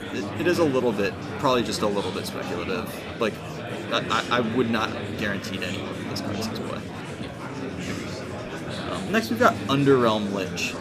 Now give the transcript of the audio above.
it, it is a little bit, probably just a little bit speculative. Like I I would not guarantee to anyone that this card sees play yeah agreed um, next we've got underrealm lich